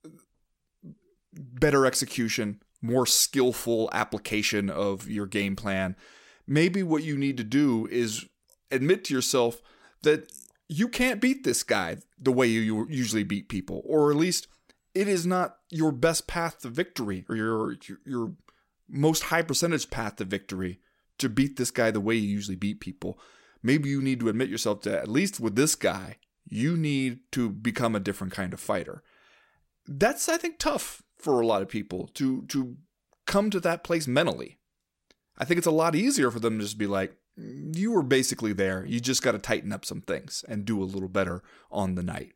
better execution, more skillful application of your game plan. Maybe what you need to do is admit to yourself that. You can't beat this guy the way you usually beat people, or at least it is not your best path to victory, or your, your your most high percentage path to victory to beat this guy the way you usually beat people. Maybe you need to admit yourself to at least with this guy, you need to become a different kind of fighter. That's, I think, tough for a lot of people to to come to that place mentally. I think it's a lot easier for them to just be like. You were basically there. You just got to tighten up some things and do a little better on the night.